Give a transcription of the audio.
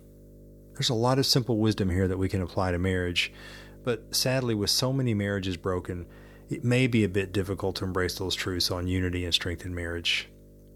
There's a lot of simple wisdom here that we can apply to marriage, but sadly, with so many marriages broken, it may be a bit difficult to embrace those truths on unity and strength in marriage.